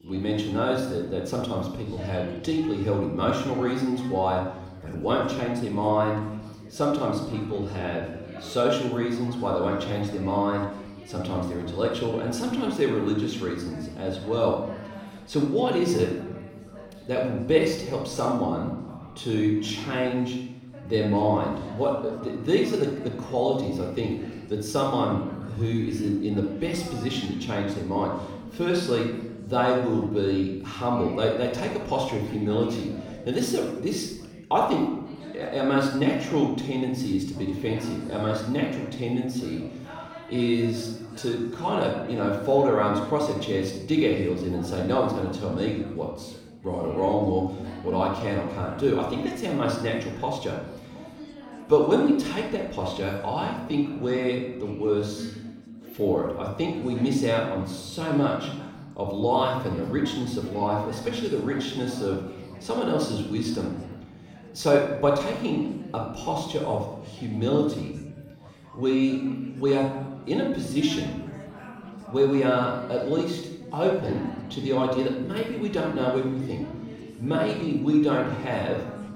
we mention those that, that sometimes people have deeply held emotional reasons why they won't change their mind sometimes people have social reasons why they won't change their mind sometimes they're intellectual and sometimes they're religious reasons as well so what is it that will best help someone to change their mind what th- these are the the qualities I think that someone, who is in the best position to change their mind? Firstly, they will be humble. They they take a posture of humility. Now, this is a, this I think our most natural tendency is to be defensive. Our most natural tendency is to kind of you know fold our arms across our chest, dig our heels in, and say, "No one's going to tell me what's right or wrong, or what I can or can't do." I think that's our most natural posture. But when we take that posture, I think we're the worse for it. I think we miss out on so much of life and the richness of life, especially the richness of someone else's wisdom. So, by taking a posture of humility, we, we are in a position where we are at least open to the idea that maybe we don't know everything. Maybe we don't have